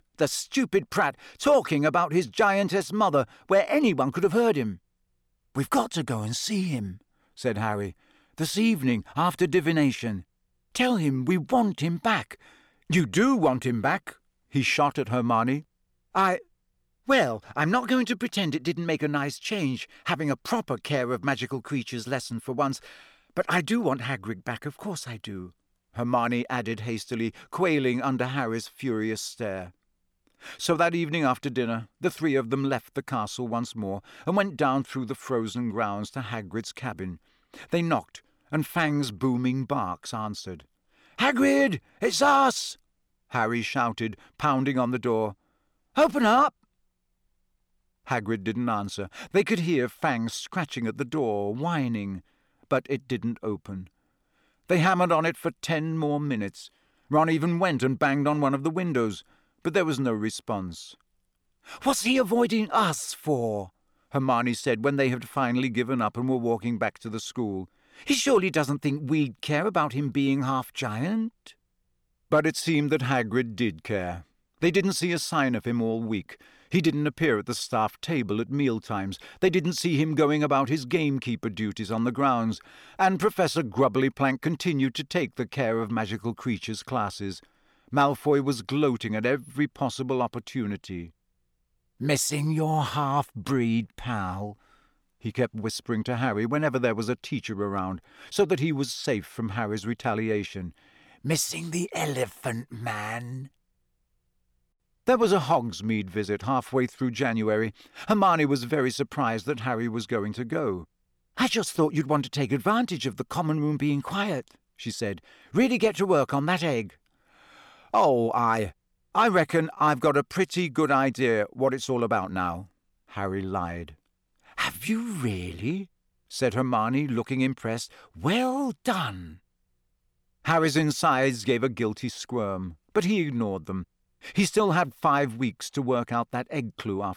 the stupid prat talking about his giantess mother where anyone could have heard him we've got to go and see him said Harry this evening after divination tell him we want him back you do want him back he shot at Hermione i well i'm not going to pretend it didn't make a nice change having a proper care of magical creatures lesson for once but i do want hagrid back of course i do Hermione added hastily, quailing under Harry's furious stare. So that evening after dinner, the three of them left the castle once more and went down through the frozen grounds to Hagrid's cabin. They knocked, and Fang's booming barks answered. Hagrid, it's us! Harry shouted, pounding on the door. Open up! Hagrid didn't answer. They could hear Fang scratching at the door, whining, but it didn't open. They hammered on it for ten more minutes. Ron even went and banged on one of the windows, but there was no response. What's he avoiding us for? Hermione said when they had finally given up and were walking back to the school. He surely doesn't think we'd care about him being half-giant. But it seemed that Hagrid did care. They didn't see a sign of him all week. He didn't appear at the staff table at meal times. They didn't see him going about his gamekeeper duties on the grounds, and Professor Grubbly-Plank continued to take the care of magical creatures classes. Malfoy was gloating at every possible opportunity. "Missing your half-breed pal," he kept whispering to Harry whenever there was a teacher around so that he was safe from Harry's retaliation. "Missing the elephant man," There was a Hogsmeade visit halfway through January. Hermione was very surprised that Harry was going to go. I just thought you'd want to take advantage of the common room being quiet, she said. Really get to work on that egg. Oh, I... I reckon I've got a pretty good idea what it's all about now, Harry lied. Have you really? said Hermione, looking impressed. Well done. Harry's insides gave a guilty squirm, but he ignored them. He still had five weeks to work out that egg clue